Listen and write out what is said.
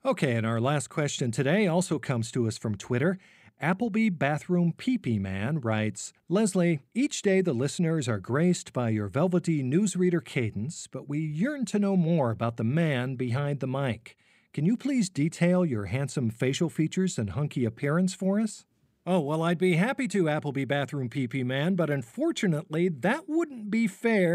Okay, and our last question today also comes to us from Twitter. Applebee Bathroom Peepee Man writes, "Leslie, each day the listeners are graced by your velvety newsreader cadence, but we yearn to know more about the man behind the mic. Can you please detail your handsome facial features and hunky appearance for us?" Oh, well, I'd be happy to, Applebee Bathroom PP Man, but unfortunately, that wouldn't be